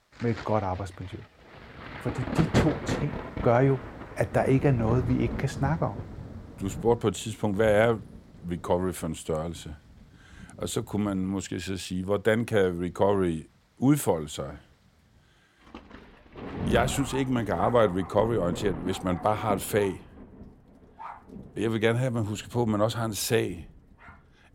med et godt arbejdsmiljø. Fordi de to ting gør jo, at der ikke er noget, vi ikke kan snakke om. Du spurgte på et tidspunkt, hvad er recovery for en størrelse? Og så kunne man måske så sige, hvordan kan recovery udfolde sig? Jeg synes ikke, man kan arbejde recovery-orienteret, hvis man bare har et fag. Jeg vil gerne have, at man husker på, at man også har en sag.